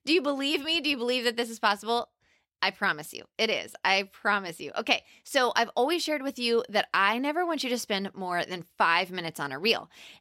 do you believe me do you believe that this is possible I promise you. It is. I promise you. Okay. So I've always shared with you that I never want you to spend more than five minutes on a reel.